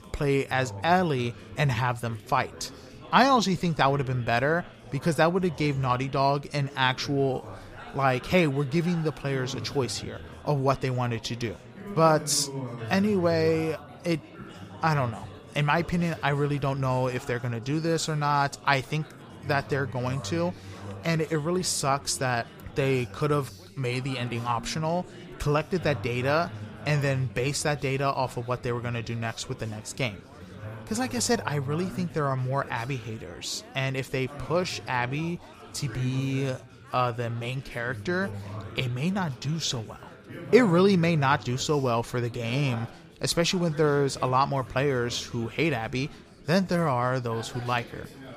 play as Ellie and have them fight. I honestly think that would have been better because that would have gave naughty dog an actual like hey we're giving the players a choice here of what they wanted to do. But anyway, it I don't know. In my opinion, I really don't know if they're going to do this or not. I think that they're going to, and it really sucks that they could have made the ending optional, collected that data and then based that data off of what they were going to do next with the next game. Because, like I said, I really think there are more Abby haters, and if they push Abby to be uh, the main character, it may not do so well. It really may not do so well for the game, especially when there's a lot more players who hate Abby than there are those who like her.